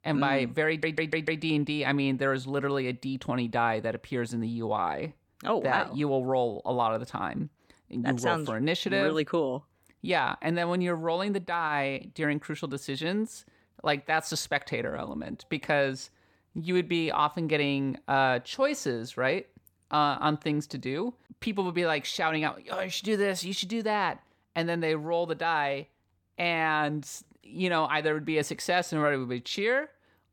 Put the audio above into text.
And mm. by very D&D, I mean there is literally a D20 die that appears in the UI oh, that wow. you will roll a lot of the time. You that roll sounds for initiative, really cool. Yeah, and then when you're rolling the die during crucial decisions, like that's the spectator element because you would be often getting uh, choices, right, uh, on things to do. People would be like shouting out, oh, you should do this, you should do that, and then they roll the die and, you know, either it would be a success and everybody would be cheer